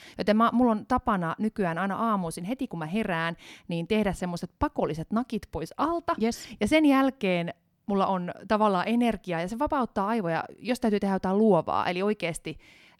joten mä, mulla on tapana nykyään aina aamuisin, heti kun mä herään, niin tehdä semmoiset pakolliset nakit pois alta, yes. ja sen jälkeen mulla on tavallaan energia, ja se vapauttaa aivoja, jos täytyy tehdä jotain luovaa, eli oikeasti